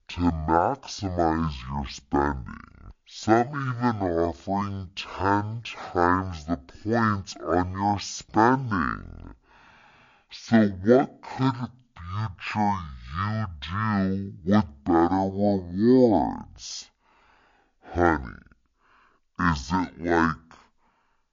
to maximize your spending, some even offering 10 times the points on your spending. So, what could future you do with better rewards? Honey, is it like